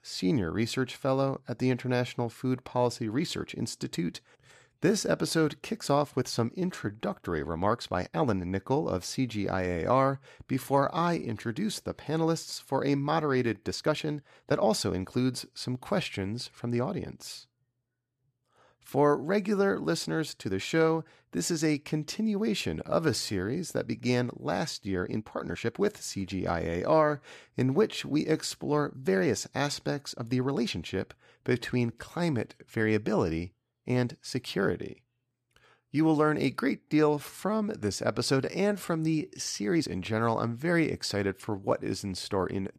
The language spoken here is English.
Senior Research Fellow at the International Food Policy Research Institute. This episode kicks off with some introductory remarks by Alan Nickel of CGIAR before I introduce the panelists for a moderated discussion that also includes some questions from the audience. For regular listeners to the show, this is a continuation of a series that began last year in partnership with CGIAR, in which we explore various aspects of the relationship between climate variability and security you will learn a great deal from this episode and from the series in general. I'm very excited for what is in store in